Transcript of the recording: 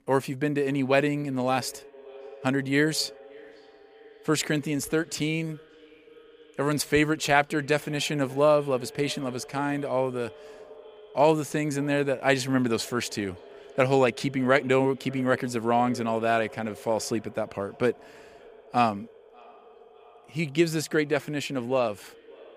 or if you've been to any wedding in the last 100 years 1 corinthians 13 everyone's favorite chapter definition of love love is patient love is kind all of the all of the things in there that i just remember those first two that whole like keeping right no keeping records of wrongs and all that i kind of fall asleep at that part but um, he gives this great definition of love